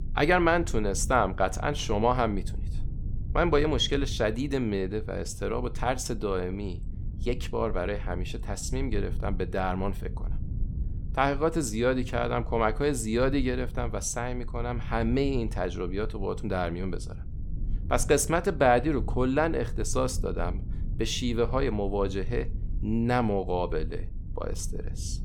اگر من تونستم قطعا شما هم میتونید من با یه مشکل شدید معده و استراب و ترس دائمی یک بار برای همیشه تصمیم گرفتم به درمان فکر کنم تحقیقات زیادی کردم کمک های زیادی گرفتم و سعی میکنم همه این تجربیات رو باتون در میون بذارم پس قسمت بعدی رو کلا اختصاص دادم به شیوه های مواجهه نه با استرس